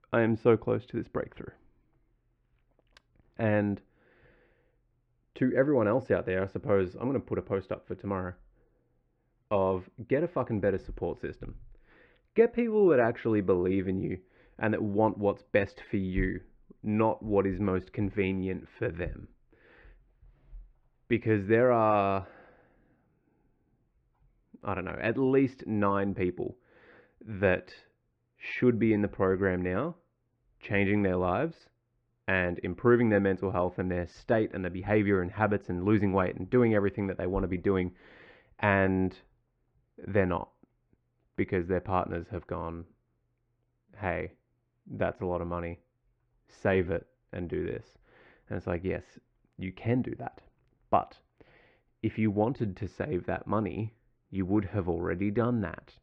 I am so close to this breakthrough. And to everyone else out there, I suppose I'm going to put a post up for tomorrow of get a fucking better support system. Get people that actually believe in you and that want what's best for you, not what is most convenient for them. Because there are, I don't know, at least nine people that should be in the program now, changing their lives and improving their mental health and their state and their behavior and habits and losing weight and doing everything that they want to be doing. And they're not. Because their partners have gone, hey, that's a lot of money. Save it and do this. And it's like, yes, you can do that. But if you wanted to save that money, you would have already done that